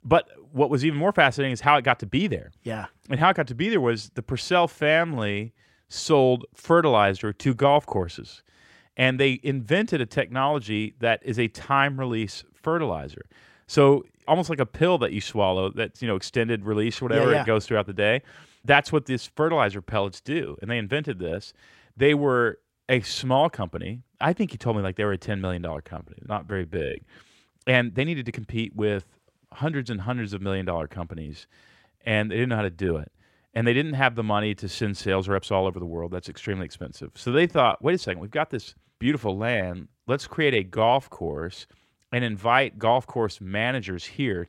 But what was even more fascinating is how it got to be there. Yeah. And how it got to be there was the Purcell family sold fertilizer to golf courses. And they invented a technology that is a time release fertilizer. So almost like a pill that you swallow that's, you know, extended release or whatever, yeah, yeah. it goes throughout the day. That's what these fertilizer pellets do. And they invented this. They were a small company. I think he told me like they were a 10 million dollar company, not very big. And they needed to compete with hundreds and hundreds of million dollar companies and they didn't know how to do it. And they didn't have the money to send sales reps all over the world. That's extremely expensive. So they thought, wait a second, we've got this beautiful land. Let's create a golf course and invite golf course managers here